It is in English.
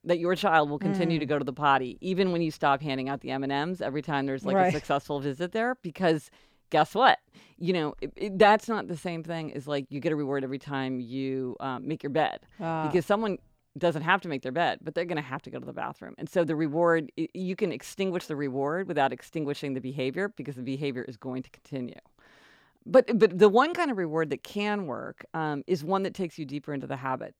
that your child will continue mm. to go to the potty even when you stop handing out the m&ms every time there's like right. a successful visit there because guess what you know it, it, that's not the same thing as like you get a reward every time you um, make your bed uh. because someone doesn't have to make their bed but they're going to have to go to the bathroom and so the reward you can extinguish the reward without extinguishing the behavior because the behavior is going to continue but, but the one kind of reward that can work um, is one that takes you deeper into the habit.